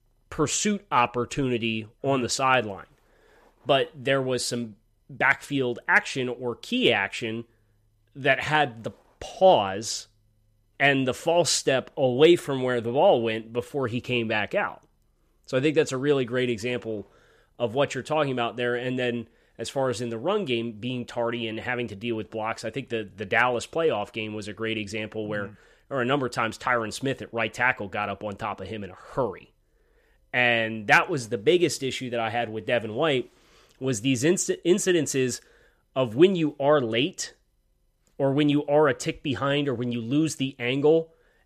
pursuit opportunity on the sideline. But there was some Backfield action or key action that had the pause and the false step away from where the ball went before he came back out. So I think that's a really great example of what you're talking about there. And then as far as in the run game, being tardy and having to deal with blocks, I think the, the Dallas playoff game was a great example where, mm-hmm. or a number of times, Tyron Smith at right tackle got up on top of him in a hurry. And that was the biggest issue that I had with Devin White. Was these inc- incidences of when you are late or when you are a tick behind or when you lose the angle